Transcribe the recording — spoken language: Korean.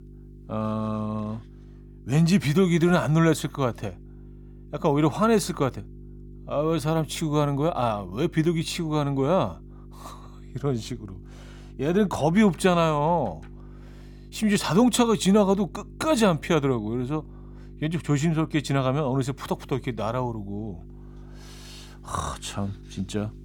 어, 왠지 비둘기들은 안 놀랐을 것 같아. 약간 오히려 화냈을 것 같아. 아, 왜 사람 치고 가는 거야? 아, 왜 비둘기 치고 가는 거야? 이런 식으로. 얘들은 겁이 없잖아요. 심지어 자동차가 지나가도 끝까지 안 피하더라고요. 그래서, 얘지 조심스럽게 지나가면 어느새 푸덕푸덕 이렇게 날아오르고. 아 참, 진짜.